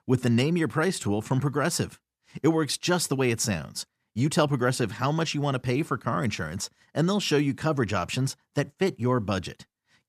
with the Name Your Price tool from Progressive. It works just the way it sounds. You tell Progressive how much you want to pay for car insurance, and they'll show you coverage options that fit your budget.